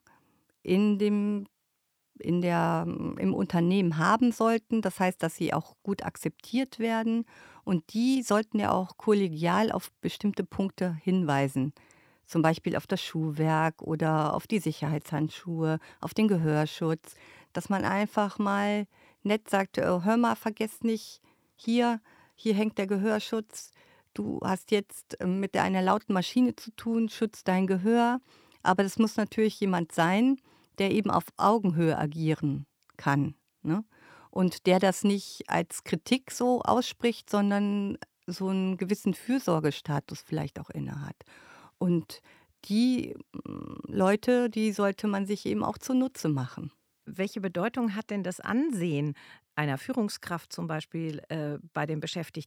in dem, in der, im Unternehmen haben sollten. Das heißt, dass sie auch gut akzeptiert werden. Und die sollten ja auch kollegial auf bestimmte Punkte hinweisen. Zum Beispiel auf das Schuhwerk oder auf die Sicherheitshandschuhe, auf den Gehörschutz. Dass man einfach mal nett sagt, oh, hör mal, vergiss nicht, hier, hier hängt der Gehörschutz. Du hast jetzt mit einer lauten Maschine zu tun, schützt dein Gehör, aber das muss natürlich jemand sein, der eben auf Augenhöhe agieren kann ne? und der das nicht als Kritik so ausspricht, sondern so einen gewissen Fürsorgestatus vielleicht auch innehat. Und die Leute, die sollte man sich eben auch zunutze machen. Welche Bedeutung hat denn das Ansehen? einer Führungskraft zum Beispiel äh, bei den